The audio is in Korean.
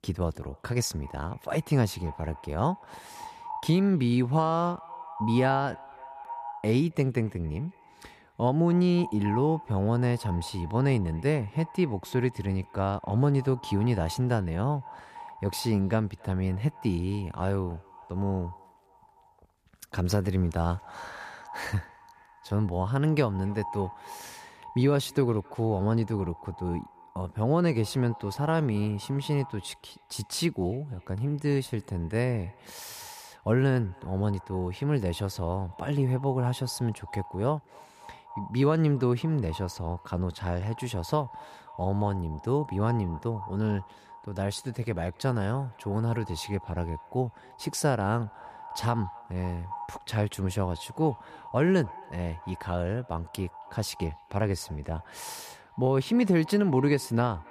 기도하도록 하겠습니다. 파이팅하시길 바랄게요. 김미화 미야 A 땡땡땡님 어머니 일로 병원에 잠시 입원해 있는데 해띠 목소리 들으니까 어머니도 기운이 나신다네요. 역시 인간 비타민 해띠 아유 너무 감사드립니다. 저는 뭐 하는 게 없는데 또. 미화 씨도 그렇고, 어머니도 그렇고, 또, 어, 병원에 계시면 또 사람이 심신이 또 지치고 약간 힘드실 텐데, 얼른 또 어머니도 힘을 내셔서 빨리 회복을 하셨으면 좋겠고요. 미화 님도 힘 내셔서 간호 잘 해주셔서, 어머 님도, 미화 님도, 오늘 또 날씨도 되게 맑잖아요. 좋은 하루 되시길 바라겠고, 식사랑 잠, 예, 푹잘 주무셔가지고, 얼른, 예, 이 가을 만끽, 가시길 바라겠습니다. 뭐, 힘이 될지는 모르겠으나,